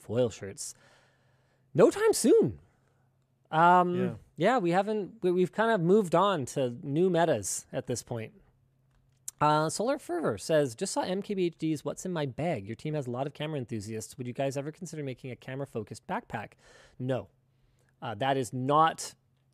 foil shirts? No time soon. Um, yeah. yeah, we haven't, we, we've kind of moved on to new metas at this point. Uh, Solar Fervor says, just saw MKBHD's What's in My Bag? Your team has a lot of camera enthusiasts. Would you guys ever consider making a camera focused backpack? No, uh, that is not